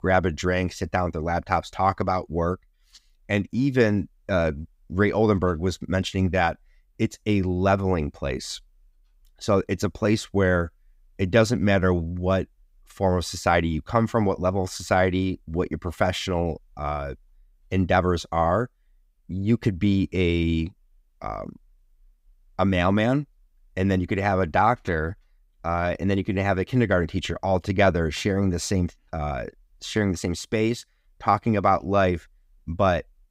Grab a drink, sit down with their laptops, talk about work, and even uh, Ray Oldenburg was mentioning that it's a leveling place. So it's a place where it doesn't matter what form of society you come from, what level of society, what your professional uh, endeavors are. You could be a um, a mailman, and then you could have a doctor, uh, and then you could have a kindergarten teacher all together sharing the same. Uh, Sharing the same space, talking about life, but